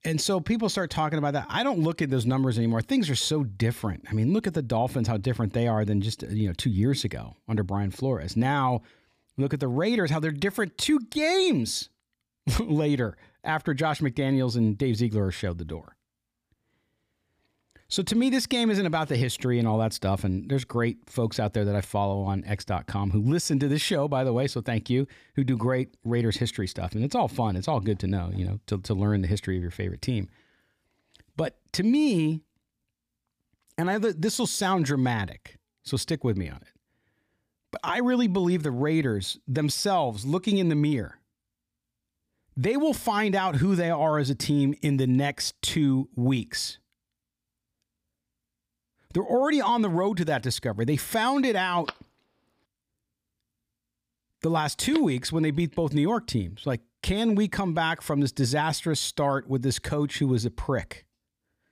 and so people start talking about that. I don't look at those numbers anymore. Things are so different. I mean, look at the Dolphins how different they are than just, you know, 2 years ago under Brian Flores. Now, look at the Raiders how they're different 2 games later after Josh McDaniels and Dave Ziegler showed the door. So, to me, this game isn't about the history and all that stuff. And there's great folks out there that I follow on x.com who listen to this show, by the way. So, thank you, who do great Raiders history stuff. And it's all fun. It's all good to know, you know, to, to learn the history of your favorite team. But to me, and I, this will sound dramatic, so stick with me on it. But I really believe the Raiders themselves, looking in the mirror, they will find out who they are as a team in the next two weeks. They're already on the road to that discovery. They found it out the last two weeks when they beat both New York teams. Like, can we come back from this disastrous start with this coach who was a prick?